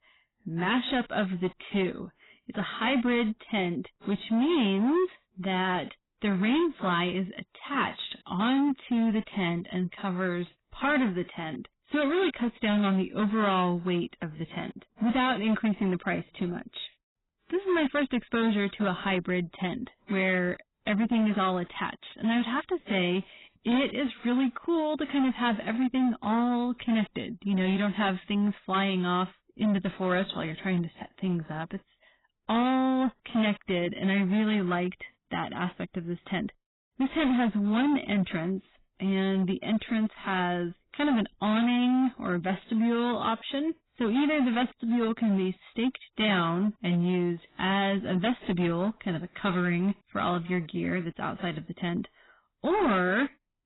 mashup of the two. It's a hybrid tent, which means that the rainfly is attached onto the tent and covers part of the tent. So it really cuts down on the overall weight of the tent without increasing the price too much. This is my first exposure to a hybrid tent where everything is all attached. And I would have to say it is really cool to kind of have everything all connected. You know, you don't have things flying off into the forest while you're trying to set things up. It's all connected and I really liked that aspect of this tent. This tent has one entrance and the entrance has kind of an awning or vestibule option. So, either the vestibule can be staked down and used as a vestibule, kind of a covering for all of your gear that's outside of the tent, or